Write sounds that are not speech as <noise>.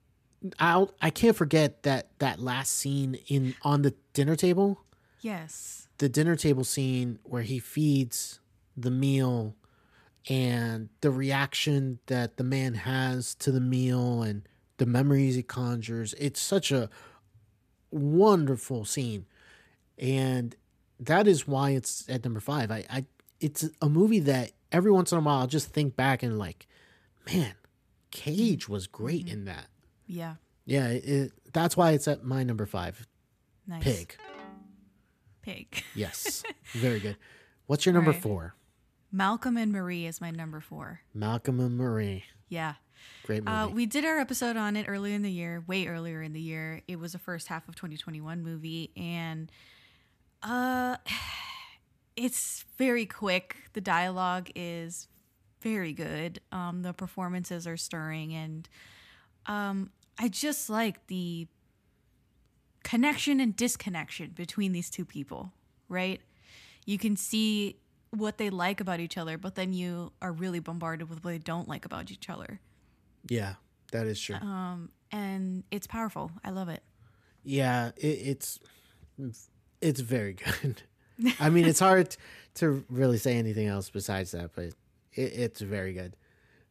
i i can't forget that that last scene in on the dinner table yes the dinner table scene where he feeds the meal and the reaction that the man has to the meal and the memories he conjures—it's such a wonderful scene, and that is why it's at number five. I, I it's a movie that every once in a while I just think back and like, man, Cage was great mm-hmm. in that. Yeah, yeah, it, it, that's why it's at my number five. Nice pig. Take. <laughs> yes, very good. What's your number right. four? Malcolm and Marie is my number four. Malcolm and Marie. Yeah, great movie. Uh, we did our episode on it earlier in the year, way earlier in the year. It was the first half of twenty twenty one movie, and uh, it's very quick. The dialogue is very good. Um The performances are stirring, and um, I just like the. Connection and disconnection between these two people, right? You can see what they like about each other, but then you are really bombarded with what they don't like about each other. Yeah, that is true. Um, and it's powerful. I love it. Yeah, it, it's it's very good. <laughs> I mean, it's hard <laughs> to really say anything else besides that, but it, it's very good.